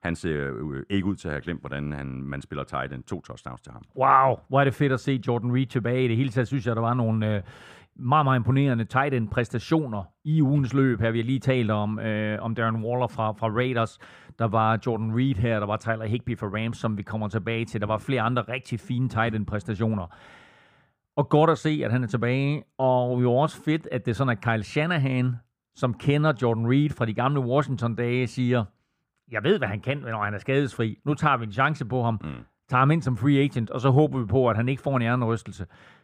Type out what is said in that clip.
Han ser øh, ikke ud til at have glemt, hvordan han, man spiller tight i to touchdowns til ham. Wow! Hvor er det fedt at se Jordan Reed tilbage. I det hele taget synes jeg, der var nogle... Øh meget, meget imponerende tight end præstationer i ugens løb her. Vi har lige talt om, øh, om Darren Waller fra, fra Raiders. Der var Jordan Reed her. Der var Tyler Higby fra Rams, som vi kommer tilbage til. Der var flere andre rigtig fine tight end præstationer. Og godt at se, at han er tilbage. Og vi er også fedt, at det er sådan, at Kyle Shanahan, som kender Jordan Reed fra de gamle Washington-dage, siger, jeg ved, hvad han kan, når han er skadesfri. Nu tager vi en chance på ham. Mm. Tag ham ind som free agent, og så håber vi på, at han ikke får en hjernerystelse.